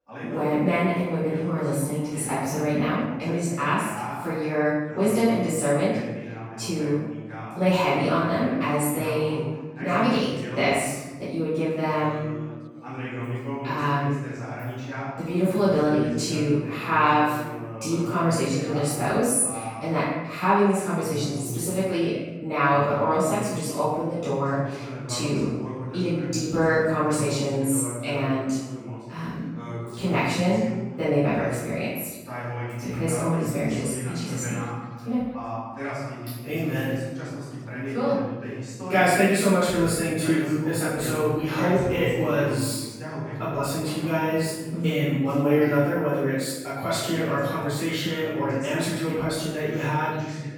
men and women who are listening to this episode right now, and we just ask for your wisdom and discernment to lay heavy on them as they navigate this. That you would give them um, the beautiful ability to have. Deep conversations with their spouse, and that having these conversations specifically now about oral sex would just open the door to even deeper conversations and um, connection than they've ever experienced. So we pray this over these marriages in Jesus' name. Amen. Amen. Cool, guys. Thank you so much for listening to this episode. We hope it was a blessing to you guys mm-hmm. in one way or another whether it's a question or a conversation or an answer to a question that you had